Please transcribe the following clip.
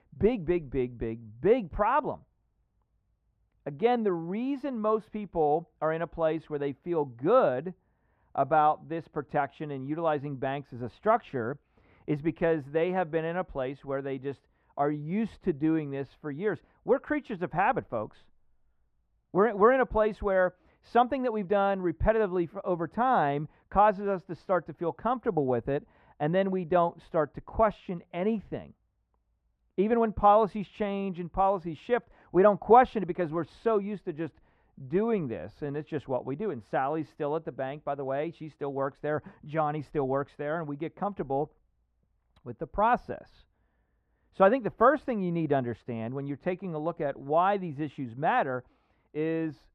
big, big, big, big, big problem. Again, the reason most people are in a place where they feel good about this protection and utilizing banks as a structure is because they have been in a place where they just are used to doing this for years. We're creatures of habit, folks. We're in a place where something that we've done repetitively over time causes us to start to feel comfortable with it, and then we don't start to question anything. Even when policies change and policies shift, we don't question it because we're so used to just doing this, and it's just what we do. And Sally's still at the bank, by the way, she still works there, Johnny still works there, and we get comfortable with the process. So I think the first thing you need to understand when you're taking a look at why these issues matter is